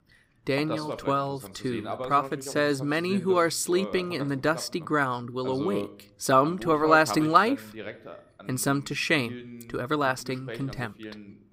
daniel 12:2 the prophet says, "many who are sleeping in the dusty ground will awake, some to everlasting life, and some to shame, to everlasting contempt."